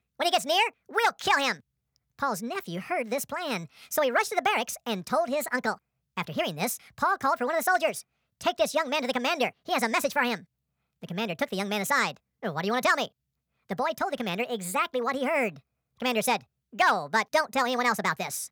When he gets near, we'll kill him. Paul's nephew heard this plan, so he rushed to the barracks and told his uncle. After hearing this, Paul called for one of the soldiers Take this young man to the commander. He has a message for him. The commander took the young man aside. What do you want to tell me? The boy told the commander exactly what he heard. The commander said, Go, but don't tell anyone else about this.